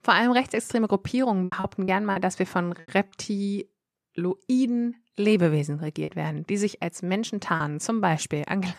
Vor allem rechtsextreme Gruppierungen behaupten gern mal, dass wir von Reptiloiden-Lebewesen regiert werden, die sich als Menschen tarnen, zum Beispiel Angela